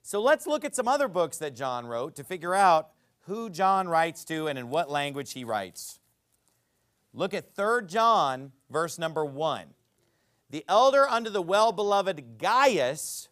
So let's look at some other books that John wrote to figure out who John writes to and in what language he writes. Look at 3 John, verse number 1. The elder unto the well beloved Gaius,